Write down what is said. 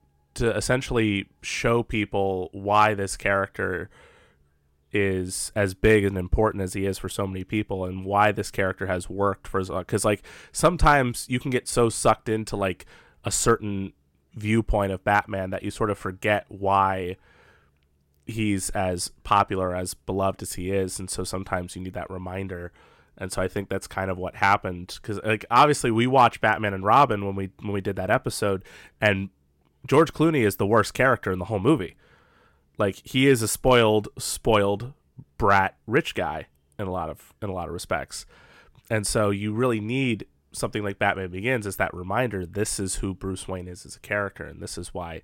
to essentially show people why this character is as big and important as he is for so many people, and why this character has worked for us. Because like sometimes you can get so sucked into like a certain viewpoint of Batman that you sort of forget why he's as popular as beloved as he is and so sometimes you need that reminder and so I think that's kind of what happened cuz like obviously we watched Batman and Robin when we when we did that episode and George Clooney is the worst character in the whole movie like he is a spoiled spoiled brat rich guy in a lot of in a lot of respects and so you really need Something like Batman Begins is that reminder. This is who Bruce Wayne is as a character, and this is why